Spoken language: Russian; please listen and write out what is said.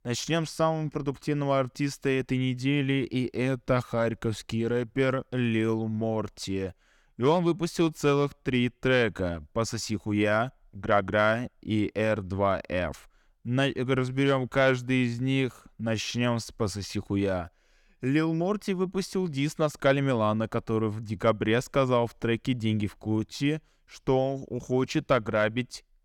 начнем с самого продуктивного артиста этой недели и это харьковский рэпер Лил Морти. И он выпустил целых три трека: хуя», Грагра и R2F. Разберем каждый из них, начнем с хуя». Лил Морти выпустил диск на скале Милана, который в декабре сказал в треке «Деньги в куче», что он хочет ограбить